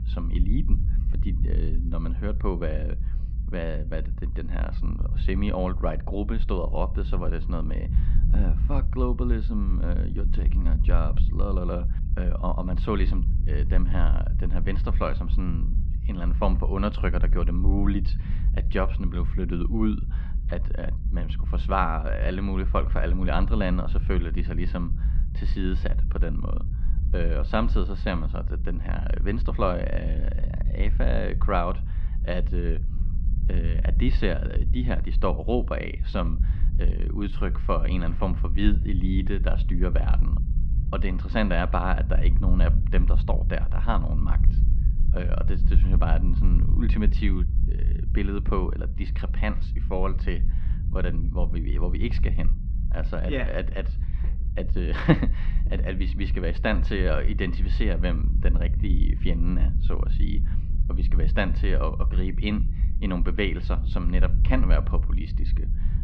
som eliten. Fordi øh, når man hørte på, hvad hvad, hvad den, den her semi-old-right gruppe stod og råbte, så var det sådan noget med: uh, 'Fuck globalism, uh, you're taking our jobs', la la øh, og, og man så ligesom øh, dem her, den her venstrefløj som sådan en eller anden form for undertrykker, der gjorde det muligt, at jobsene blev flyttet ud. At, at man skulle forsvare alle mulige folk fra alle mulige andre lande, og så føler de sig ligesom tilsidesat på den måde. Og samtidig så ser man så at den her venstrefløj af AFA-crowd, at, at de ser at de her, de står og råber af, som udtryk for en eller anden form for hvid elite, der styrer verden. Og det interessante er bare, at der ikke er nogen af dem, der står der, der har nogen magt. Og det, det synes jeg bare er den sådan, ultimative øh, billede på, eller diskrepans i forhold til, hvordan, hvor, vi, hvor vi ikke skal hen. Altså, at, yeah. at, at, at, øh, at, at vi skal være i stand til at identificere, hvem den rigtige fjende er, så at sige. Og vi skal være i stand til at, at gribe ind i nogle bevægelser, som netop kan være populistiske,